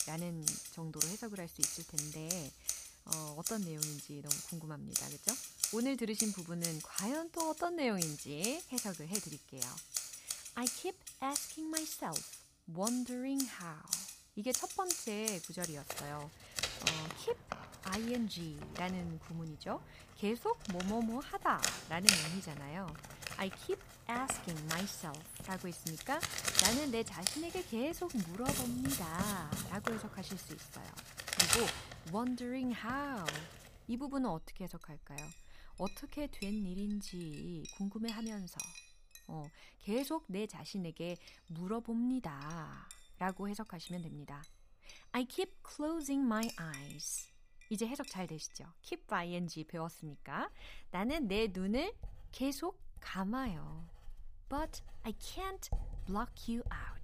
정도로 해석을 할수 있을 텐데 어, 어떤 내용인지 너무 궁금합니다. 그렇죠? 오늘 들으신 부분은 과연 또 어떤 내용인지 해석을 해드릴게요. I keep asking myself wondering how. 이게 첫 번째 구절이었어요. 어, keep ing 라는 구문이죠. 계속 뭐뭐뭐 하다 라는 의미잖아요. I keep asking myself 라고 했으니까 나는 내 자신에게 계속 물어봅니다 라고 해석하실 수 있어요. 그리고 wondering how 이 부분은 어떻게 해석할까요? 어떻게 된 일인지 궁금해 하면서 어, 계속 내 자신에게 물어봅니다. 라고 해석하시면 됩니다. I keep closing my eyes. 이제 해석 잘 되시죠? keep ING 배웠으니까. 나는 내 눈을 계속 감아요. But I can't block you